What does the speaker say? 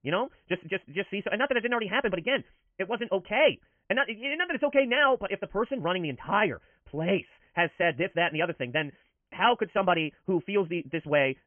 you know just just just see so and not that it didn't already happen but again it wasn't okay and not not that it's okay now but if the person running the entire place has said this that and the other thing then how could somebody who feels the this way